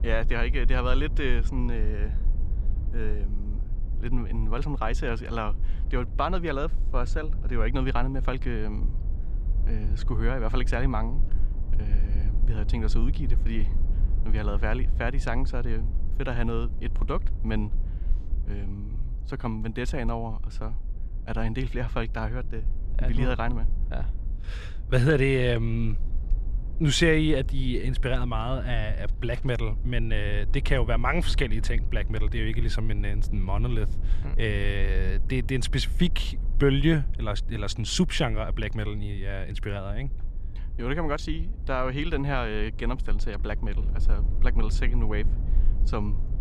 Ja, det har ikke, det har været lidt sådan øh, øh, lidt en, en voldsom rejse Altså, det var bare noget vi har lavet for os selv, og det var ikke noget vi regnede med at folk øh, skulle høre. I hvert fald ikke særlig mange. Øh, vi havde tænkt os at udgive det, fordi når vi har lavet færdig, færdig sangen så er det fedt at have noget et produkt, men øh, så kom Vendetta ind over og så er der en del flere folk, der har hørt det, end ja, du... vi lige havde regnet med. Ja. Hvad hedder det? Øhm... Nu ser I, at I er inspireret meget af, af black metal, men øh, det kan jo være mange forskellige ting. Black metal, det er jo ikke ligesom en, en sådan monolith. Mm. Øh, det, det er en specifik bølge, eller, eller sådan en subgenre af black metal, I er inspireret af, ikke? Jo, det kan man godt sige. Der er jo hele den her øh, genopstilling af black metal, altså black Metal second wave, som